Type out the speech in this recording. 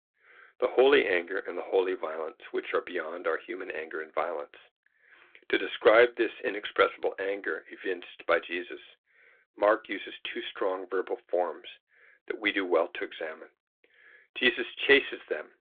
The holy anger and the holy violence, which are beyond our human anger and violence. To describe this inexpressible anger evinced by Jesus, Mark uses two strong verbal forms that we do well to examine. Jesus chases them,